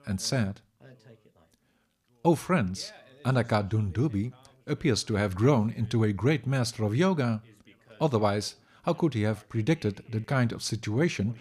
and said, O friends, Anaka Dundubi appears to have grown into a great master of yoga, otherwise, how could he have predicted the kind of situation